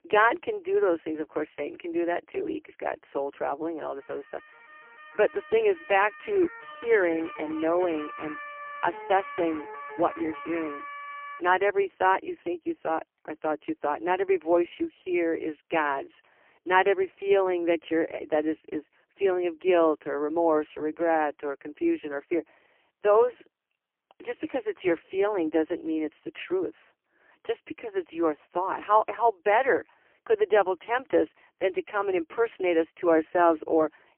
God can do those things. Of course, Satan can do that too. He's got soul traveling and all this other stuff. But the thing is, back to hearing and knowing and assessing what you're hearing. Not every thought you think you thought or thoughts you thought. Not every voice you hear is God's. Not every feeling that you're that is is feeling of guilt or remorse or regret or confusion or fear, those, just because it's your feeling doesn't mean it's the truth. Just because it's your thought, how how better could the devil tempt us than to come and impersonate us to ourselves, or